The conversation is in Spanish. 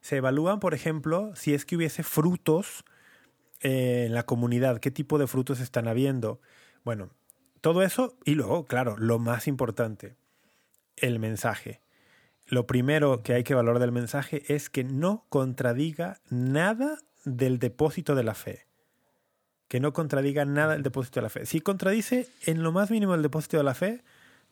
Se evalúan, por ejemplo, si es que hubiese frutos... En la comunidad, qué tipo de frutos están habiendo. Bueno, todo eso, y luego, claro, lo más importante, el mensaje. Lo primero que hay que valorar del mensaje es que no contradiga nada del depósito de la fe. Que no contradiga nada del depósito de la fe. Si contradice en lo más mínimo el depósito de la fe,